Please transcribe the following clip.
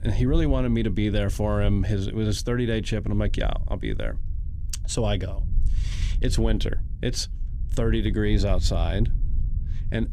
and he really wanted me to be there for him. His, it was his 30 day chip. And I'm like, yeah, I'll be there. So I go, it's winter, it's 30 degrees outside. And